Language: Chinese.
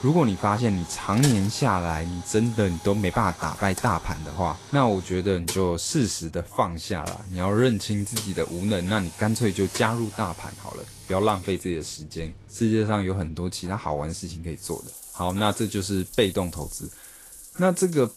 如果你发现你常年下来，你真的你都没办法打败大盘的话，那我觉得你就适时的放下了，你要认清自己的无能，那你干脆就加入大盘好了，不要浪费自己的时间。世界上有很多其他好玩的事情可以做的。好，那这就是被动投资。那这个